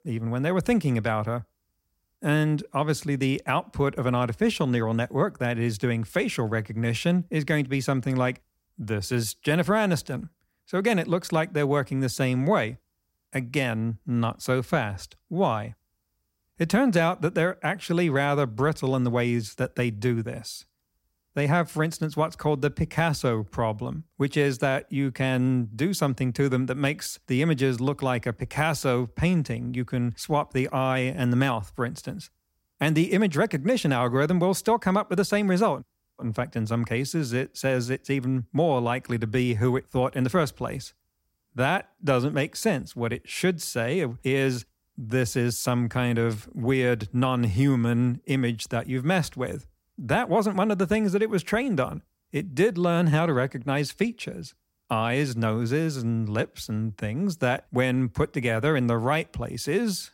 even when they were thinking about her. And obviously, the output of an artificial neural network that is doing facial recognition is going to be something like this is Jennifer Aniston. So again, it looks like they're working the same way. Again, not so fast. Why? It turns out that they're actually rather brittle in the ways that they do this. They have, for instance, what's called the Picasso problem, which is that you can do something to them that makes the images look like a Picasso painting. You can swap the eye and the mouth, for instance. And the image recognition algorithm will still come up with the same result. In fact, in some cases, it says it's even more likely to be who it thought in the first place. That doesn't make sense. What it should say is, this is some kind of weird non human image that you've messed with. That wasn't one of the things that it was trained on. It did learn how to recognize features eyes, noses, and lips and things that, when put together in the right places,